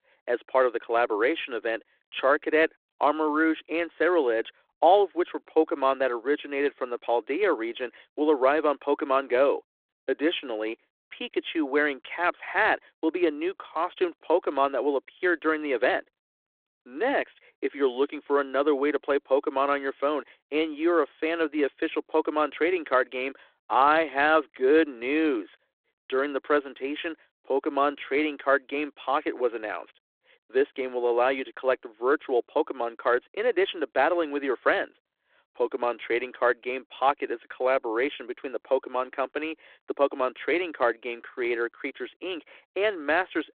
as part of the collaboration event charcadet armor rouge and serolege all of which were Pokemon that originated from the Paldea region will arrive on Pokemon Go. Additionally, Pikachu wearing Cap's hat will be a new costumed Pokemon that will appear during the event. Next, if you're looking for another way to play Pokemon on your phone and you're a fan of the official Pokemon Trading Card game, I have good news. During the presentation, Pokemon Trading Card Game Pocket was announced. This game will allow you to collect virtual Pokemon cards in addition to battling with your friends. Pokemon Trading Card Game Pocket is a collaboration between the Pokemon Company, the Pokemon Trading Card Game creator Creatures Inc., and Masters